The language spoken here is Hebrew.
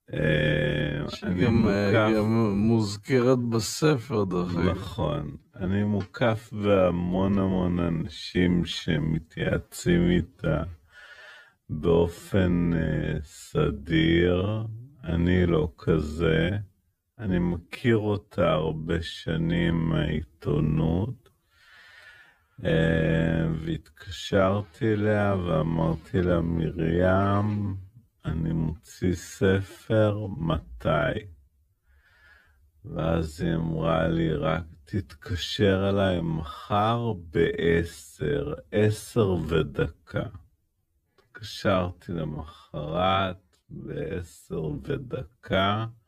מוזכרת בספר דווקא. נכון. אני מוקף בהמון המון אנשים שמתייעצים איתה באופן סדיר, אני לא כזה, אני מכיר אותה הרבה שנים מהעיתונות, והתקשרתי אליה ואמרתי לה, מרים, אני מוציא ספר, מתי? ואז היא אמרה לי, רק תתקשר אליי מחר בעשר, עשר ודקה. התקשרתי למחרת ב-10 ודקה,